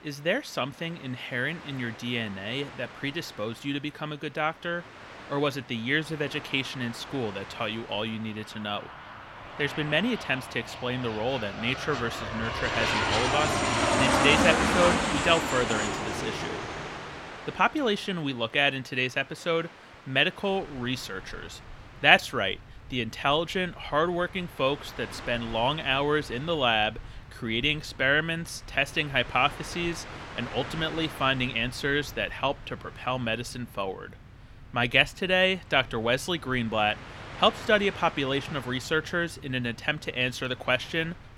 is there something inherent in your DNA that predisposed you to become a good doctor, or was it the years of education in school that taught you all you needed to know? There's been many attempts to explain the role that nature versus nurture has in all of us, and in today's episode, we delve further into this issue. The population we look at in today's episode medical researchers. That's right, the intelligent, hardworking folks that spend long hours in the lab creating experiments, testing hypotheses, and ultimately finding answers that help to propel medicine forward. My guest today, Dr. Wesley Greenblatt, Help study a population of researchers in an attempt to answer the question